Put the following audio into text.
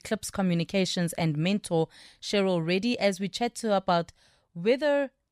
Communications and mentor Cheryl Reddy as we chat to her about whether